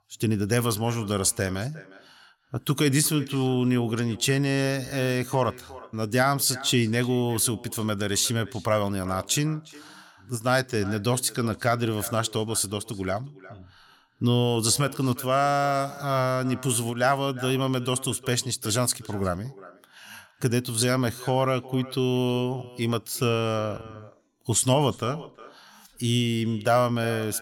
ще ни даде възможност да растеме. А тук единственото ни ограничение е хората. Надявам се, че и него се опитваме да решиме по правилния начин. Знаете, недостига на кадри в нашата област е доста голям, но за сметка на това а, ни позволява да имаме доста успешни стъжански програми, където вземаме хора, които имат а, основата и им даваме